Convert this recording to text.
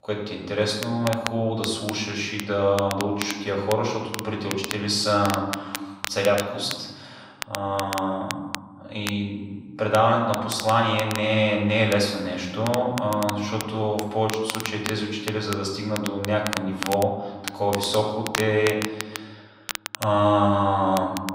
което ти е интересно, е хубаво да слушаш и да, да учиш от тия хора, защото добрите учители са рядкост и предаването на послание не е, не е лесно нещо, а, защото в повечето случаи тези учители, за да стигнат до някакво ниво, такова високо, те а,